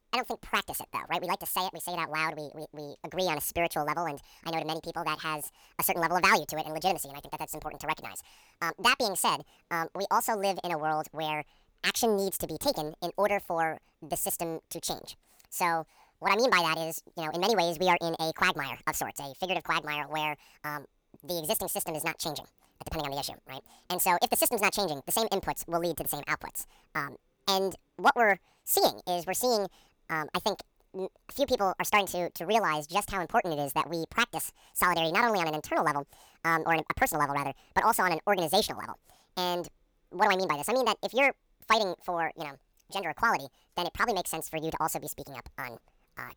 i don't think practice it though right we like to say it we say it out loud we, we we agree on a spiritual level and i know to many people that has a certain level of value to it and legitimacy and i think that that's important to recognize um, that being said um, we also live in a world where action needs to be taken in order for the system to change so what I mean by that is, you know, in many ways, we are in a quagmire of sorts, a figurative quagmire where um, the existing system is not changing, depending on the issue, right? And so if the system's not changing, the same inputs will lead to the same outputs. Um, and what we're seeing is we're seeing, um, I think, m- a few people are starting to to realize just how important it is that we practice solidarity not only on an internal level um or an, a personal level rather but also on an organizational level and what do i mean by this i mean that if you're fighting for you know gender equality then it probably makes sense for you to also be speaking up on